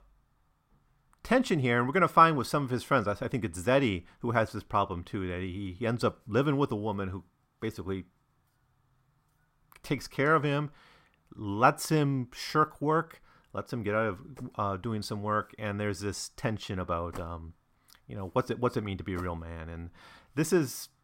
tension here, and we're gonna find with some of his friends. I think it's Zeddy who has this problem too, that he, he ends up living with a woman who basically takes care of him, lets him shirk work, lets him get out of uh, doing some work, and there's this tension about um, you know what's it what's it mean to be a real man, and this is